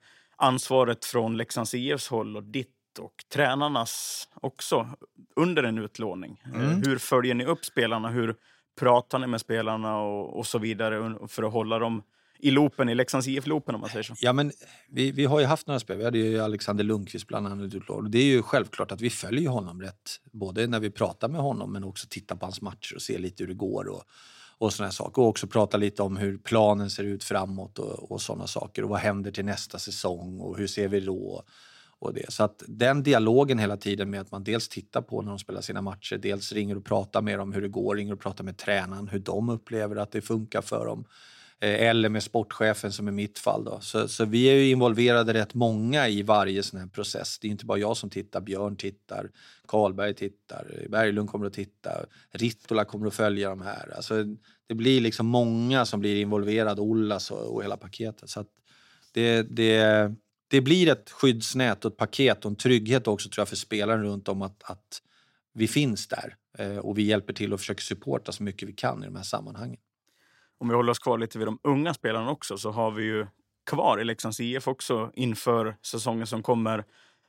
ansvaret från Leksands IFs håll och ditt och tränarnas också. Under en utlåning. Mm. Hur följer ni upp spelarna? Hur pratar ni med spelarna och, och så vidare för att hålla dem i, loopen, I Leksands IF-loopen, om man säger så. Ja, men vi, vi har ju haft några spel. Vi är ju Alexander Lundqvist bland annat. Och det är ju självklart att vi följer honom rätt. Både när vi pratar med honom, men också tittar på hans matcher och ser lite hur det går. Och och, såna här saker. och också prata lite om hur planen ser ut framåt och, och sådana saker. Och Vad händer till nästa säsong och hur ser vi då? Och, och det. Så att den dialogen hela tiden med att man dels tittar på när de spelar sina matcher. Dels ringer och pratar med dem hur det går. Ringer och pratar med tränaren hur de upplever att det funkar för dem. Eller med sportchefen, som i mitt fall. Då. Så, så vi är ju involverade, rätt många, i varje sån här process. Det är inte bara jag som tittar. Björn tittar, Karlberg tittar, Berglund kommer att titta, Rittola kommer att följa de här. Alltså, det blir liksom många som blir involverade, Ollas och hela paketet. Så att det, det, det blir ett skyddsnät och ett paket och en trygghet också, tror jag, för spelaren runt om att, att vi finns där. Och vi hjälper till och försöker supporta så mycket vi kan i de här sammanhangen. Om vi håller oss kvar lite vid de unga spelarna också så har vi ju kvar i Leksands IF också inför säsongen som kommer